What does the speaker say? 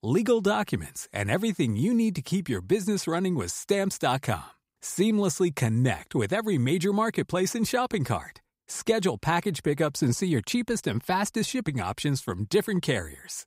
legal documents, and everything you need to keep your business running with Stamps.com. Seamlessly connect with every major marketplace and shopping cart. Schedule package pickups and see your cheapest and fastest shipping options from different carriers.